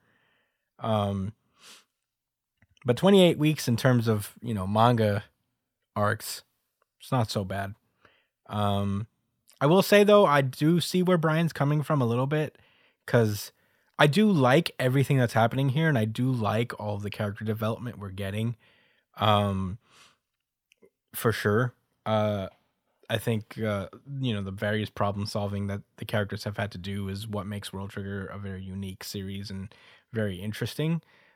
Um, but 28 weeks in terms of, you know, manga arcs, it's not so bad. Um, I will say, though, I do see where Brian's coming from a little bit because I do like everything that's happening here and I do like all the character development we're getting um, for sure. Uh, I think uh, you know the various problem solving that the characters have had to do is what makes World Trigger a very unique series and very interesting